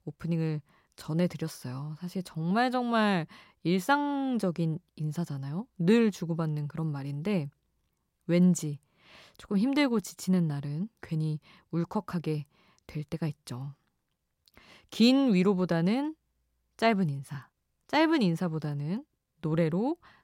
오프닝을 전해드렸어요. 사실 정말 정말 일상적인 인사잖아요? 늘 주고받는 그런 말인데, 왠지 조금 힘들고 지치는 날은 괜히 울컥하게 될 때가 있죠. 긴 위로보다는 짧은 인사. 짧은 인사보다는 노래로